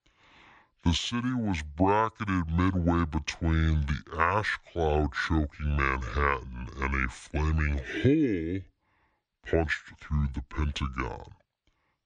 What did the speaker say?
The city was bracketed midway between the ash cloud choking Manhattan and a flaming hole punched through the Pentagon.